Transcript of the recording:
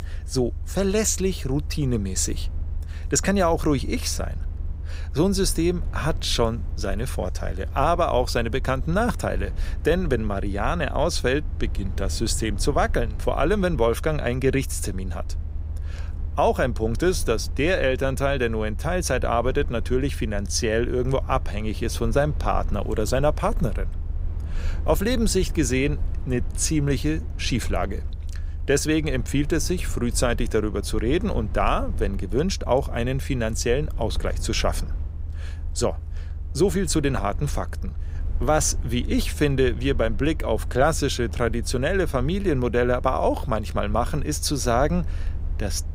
So verlässlich, routinemäßig. Das kann ja auch ruhig ich sein. So ein System hat schon seine Vorteile, aber auch seine bekannten Nachteile. Denn wenn Marianne ausfällt, beginnt das System zu wackeln, vor allem wenn Wolfgang einen Gerichtstermin hat. Auch ein Punkt ist, dass der Elternteil, der nur in Teilzeit arbeitet, natürlich finanziell irgendwo abhängig ist von seinem Partner oder seiner Partnerin. Auf Lebenssicht gesehen eine ziemliche Schieflage deswegen empfiehlt es sich, frühzeitig darüber zu reden und da, wenn gewünscht, auch einen finanziellen Ausgleich zu schaffen. So, so viel zu den harten Fakten. Was, wie ich finde wir beim Blick auf klassische traditionelle Familienmodelle aber auch manchmal machen, ist zu sagen, dass